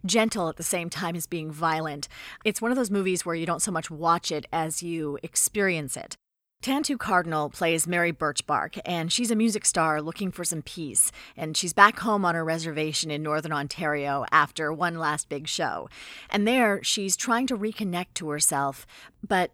gentle at the same time as being violent. It's one of those movies where you don't so much watch it as you experience it. Tantu Cardinal plays Mary Birchbark, and she's a music star looking for some peace. And she's back home on her reservation in Northern Ontario after one last big show. And there, she's trying to reconnect to herself, but